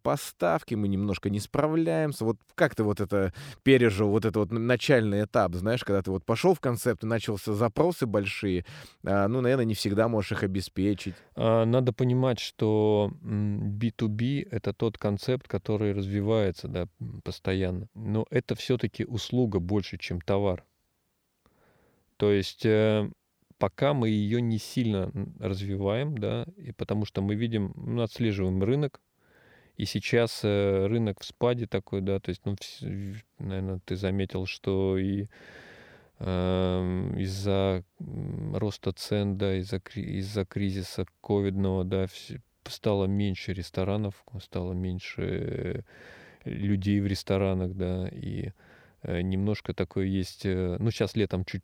поставки, мы немножко не справляемся. Вот как ты вот это пережил, вот этот вот начальный этап, знаешь, когда ты вот пошел в концепт, и начался запросы большие, ну, наверное, не всегда можешь их обеспечить. Надо понимать, что B2B это тот концепт, который развивается да, постоянно. Но это все-таки услуга больше, чем товар. То есть пока мы ее не сильно развиваем, да, и потому что мы видим, мы ну, отслеживаем рынок и сейчас рынок в спаде такой, да, то есть ну, наверное ты заметил, что и, э, из-за роста цен, да, из-за, из-за кризиса ковидного, да, стало меньше ресторанов, стало меньше людей в ресторанах, да, и немножко такое есть, ну, сейчас летом